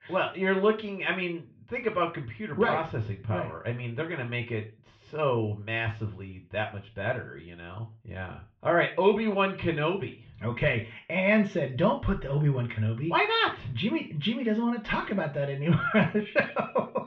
well you're looking i mean Think about computer right. processing power. Right. I mean, they're gonna make it so massively that much better, you know? Yeah. All right. Obi-Wan Kenobi. Okay. Anne said, don't put the Obi-Wan Kenobi. Why not? Jimmy Jimmy doesn't want to talk about that anymore. On the